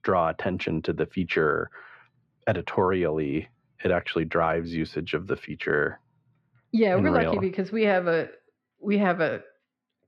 draw attention to the feature editorially, it actually drives usage of the feature yeah, we're lucky like because we have a we have a